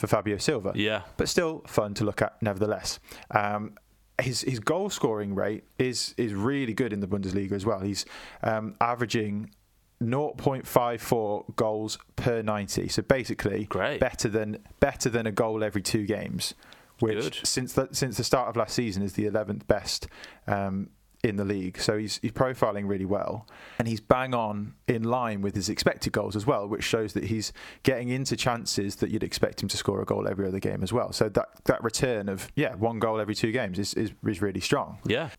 for Fabio Silva. Yeah. But still, fun to look at. Nevertheless. um his, his goal scoring rate is is really good in the Bundesliga as well he's um, averaging 0.54 goals per 90. so basically Great. better than better than a goal every two games which good. since the, since the start of last season is the 11th best um, in the league so he's, he's profiling really well. And he's bang on in line with his expected goals as well, which shows that he's getting into chances that you'd expect him to score a goal every other game as well. So that that return of yeah, one goal every two games is is, is really strong. Yeah,